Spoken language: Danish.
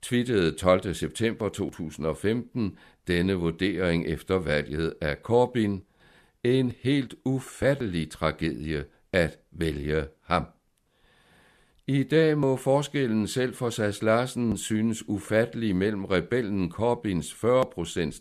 twittede 12. september 2015 denne vurdering efter valget af Corbyn. En helt ufattelig tragedie at vælge ham. I dag må forskellen selv for Sass Larsen synes ufattelig mellem rebellen Corbyns